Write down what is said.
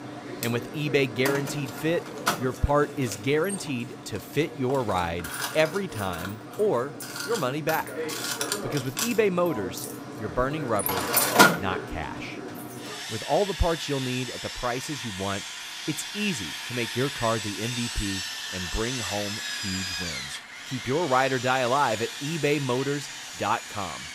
And with eBay Guaranteed Fit, your part is guaranteed to fit your ride every time or your money back. Because with eBay Motors, you're burning rubber, not cash. With all the parts you'll need at the prices you want, it's easy to make your car the MVP and bring home huge wins. Keep your ride or die alive at ebaymotors.com.